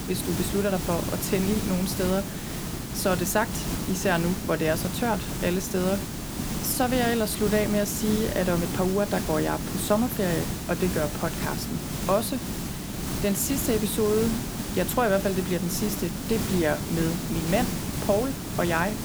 hvis du beslutter dig for at tænde ild nogen steder. Så det sagt, især nu, hvor det er så tørt alle steder, så vil jeg ellers slutte af med at sige, at om et par uger, der går jeg på sommerferie, og det gør podcasten også. Den sidste episode, jeg tror i hvert fald, det bliver den sidste, det bliver med min mand, Paul og jeg,